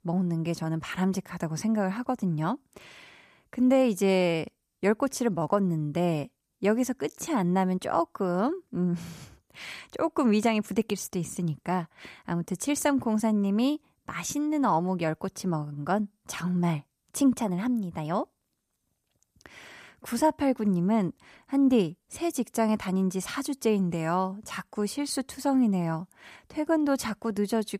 먹는 게 저는 바람직하다고 생각을 하거든요 근데 이제 열꽃를 먹었는데 여기서 끝이 안 나면 조금 음 조금 위장이 부대낄 수도 있으니까 아무튼 칠삼 공사님이 맛있는 어묵 열 꼬치 먹은 건 정말 칭찬을 합니다요. 9489님은 한디 새 직장에 다닌 지 4주째인데요. 자꾸 실수투성이네요. 퇴근도 자꾸